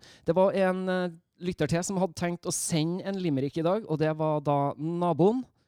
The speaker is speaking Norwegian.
Det var en uh, lytter til som hadde tenkt å sende en Limerick i dag, og det var da naboen.